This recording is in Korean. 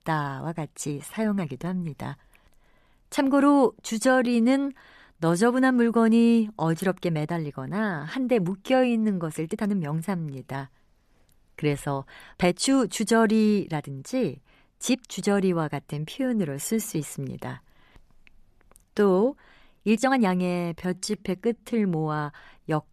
같이 사용하기도 합니다. 참고로 주저리는 너저분한 물건이 어지럽게 매달리거나 한데 묶여있는 것을 뜻하는 명사입니다. 그래서 배추 주저리라든지 집 주저리와 같은 표현으로 쓸수 있습니다. 또 일정한 양의 볏짚의 끝을 모아